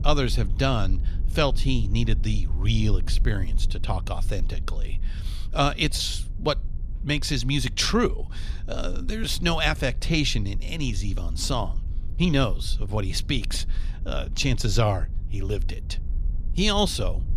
others have done, felt he needed the real experience to talk authentically. Uh, it's what makes his music true. Uh, there's no affectation in any Zivon song. He knows of what he speaks. Uh, chances are he lived it. He also